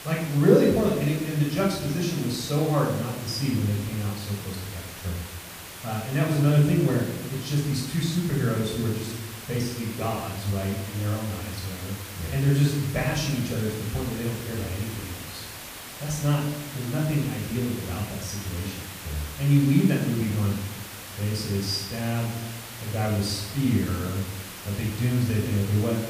like really poorly. And, it, and the juxtaposition was so hard not to see when they came out so close together. Sure. Uh, and that was another thing where it's just these two superheroes who are just basically gods, right, in their own eyes or whatever. Yeah. And they're just bashing each other to the point where they don't care about anything else. That's not, there's nothing idyllic about that situation. Yeah. And you leave that movie going, okay, so they stabbed... A guy with a spear, a big doomsday thing. Okay, what?